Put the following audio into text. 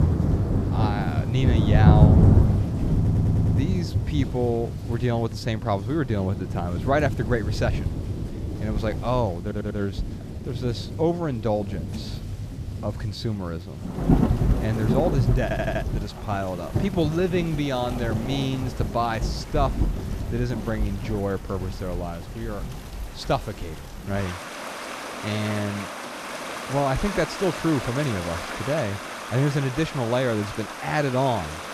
uh, Nina Yao these people were dealing with the same problems we were dealing with at the time. It was right after the great recession. And it was like, "Oh, there's there's this overindulgence of consumerism. And there's all this debt that is piled up. People living beyond their means to buy stuff that isn't bringing joy or purpose to their lives. We are suffocated, right? And well, I think that's still true for many of us today. I think there's an additional layer that's been added on